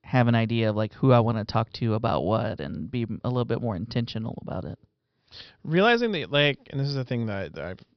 have an idea of like who I want to talk to about what and be a little bit more intentional about it. Realizing that like, and this is a thing that, that I've